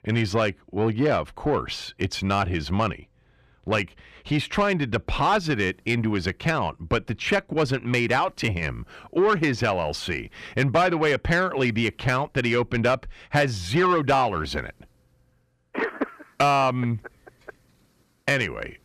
And he's like, well, yeah, of course, it's not his money. Like, he's trying to deposit it into his account, but the check wasn't made out to him or his LLC. And by the way, apparently, the account that he opened up has zero dollars in it. Um,. Anyway,